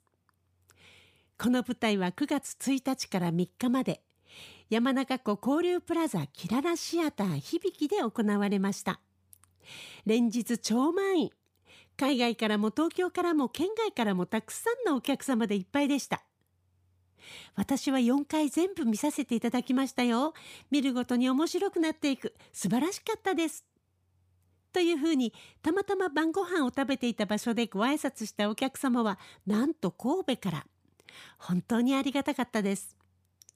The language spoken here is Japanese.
この舞台は9月1日から3日まで。山中湖交流プラザきららシアター響きで行われました連日超満員海外からも東京からも県外からもたくさんのお客様でいっぱいでした私は4回全部見させていただきましたよ見るごとに面白くなっていく素晴らしかったですというふうにたまたま晩ご飯を食べていた場所でご挨拶したお客様はなんと神戸から本当にありがたかったです